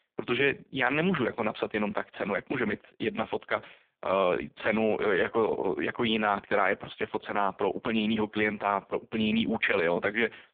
protože já nemůžu jako napsat jenom tak cenu, jak může mít jedna fotka cenu jako, jako jiná, která je prostě focená pro úplně jinýho klienta, pro úplně jiný účely. Jo. Takže